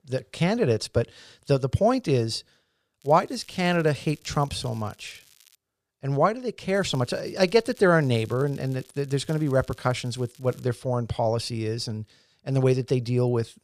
the candidates? But the the point is, why does Canada hate Trump so much? And why do they care so much? I, I get that they're our neighbor, and, and that, that there's going to be repercussions with what their foreign policy is, and and the way that they deal with